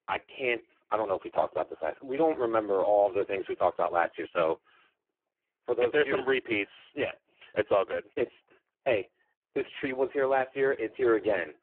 I can't I don't know if we talked about this last. We don't remember all of the things we talked about last year. So for those if there's of you some who, repeats. Yeah. It's all good. It's hey, this tree was here last year. It's here again.